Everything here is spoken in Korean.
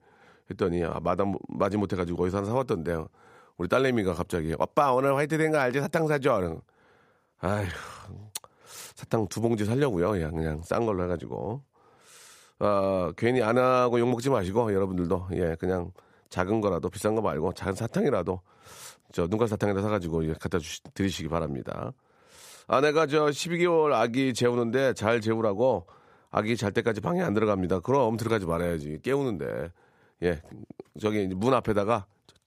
했더니 아~ 마담 마이못해 가지고 거기서 하나 사왔던데요 우리 딸내미가 갑자기 아빠 오늘 화이트데이인가 알지 사탕사줘 하는 아휴, 사탕 두 봉지 살려고요 그냥 싼 걸로 해가지고. 어, 괜히 안 하고 욕먹지 마시고, 여러분들도, 예, 그냥 작은 거라도, 비싼 거 말고, 작은 사탕이라도, 저, 눈가사탕에다 사가지고, 갖다 주시, 드리시기 바랍니다. 아, 내가 저 12개월 아기 재우는데 잘 재우라고 아기 잘 때까지 방에 안 들어갑니다. 그럼 들어가지 말아야지. 깨우는데. 예, 저기 이제 문 앞에다가